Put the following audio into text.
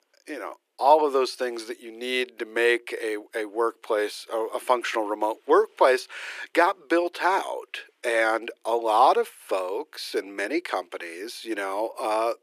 you know all of those things that you need to make a, a workplace a, a functional remote workplace got built out and a lot of folks and many companies you know uh,